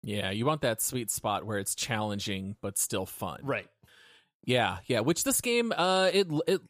yeah you want that sweet spot where it's challenging but still fun right yeah yeah which this game uh it it